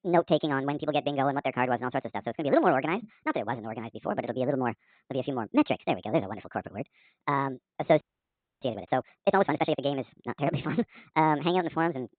note-taking on when people get bingo and what their card was and all sorts of stuff. So it's gonna be a little more organized. Not that it wasn't organized before, but it'll be a little more there'll be a few more metrics. There we go. There's a wonderful corporate word, um, associated with it. So it's always fun, especially if the game is not terribly fun. Um, hang out in the forums and